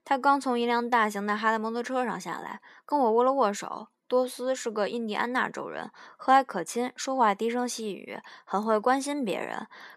他刚从一辆大型的哈雷摩托车上下来，跟我握了握手。多斯是个印第安纳州人，和蔼可亲，说话低声细语，很会关心别人